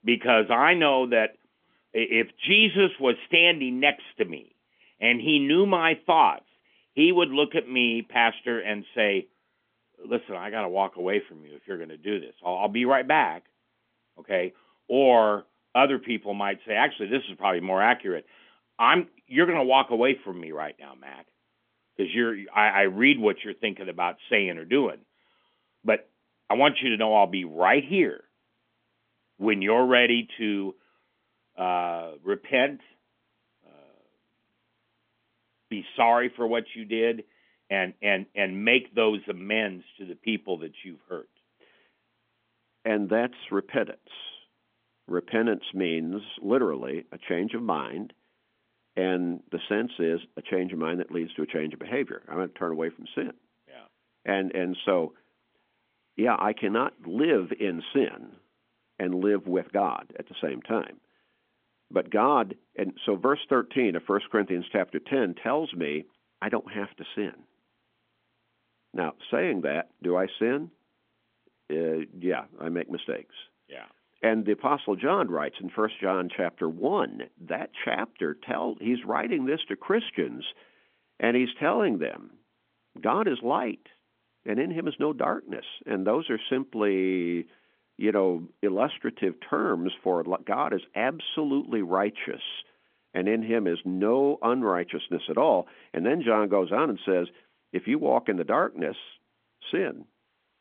because I know that if Jesus was standing next to me and He knew my thoughts, He would look at me, Pastor, and say, "Listen, I got to walk away from you if you're going to do this. I'll, I'll be right back, okay?" Or other people might say, "Actually, this is probably more accurate. I'm you're going to walk away from me right now, Mac, because you're I, I read what you're thinking about saying or doing, but." I want you to know I'll be right here when you're ready to uh, repent, uh, be sorry for what you did, and, and and make those amends to the people that you've hurt. And that's repentance. Repentance means literally a change of mind, and the sense is a change of mind that leads to a change of behavior. I'm going to turn away from sin. Yeah, and and so yeah i cannot live in sin and live with god at the same time but god and so verse 13 of 1 corinthians chapter 10 tells me i don't have to sin now saying that do i sin uh, yeah i make mistakes. yeah. and the apostle john writes in 1 john chapter one that chapter tell he's writing this to christians and he's telling them god is light. And in him is no darkness. And those are simply, you know, illustrative terms for God is absolutely righteous, and in him is no unrighteousness at all. And then John goes on and says, "If you walk in the darkness, sin,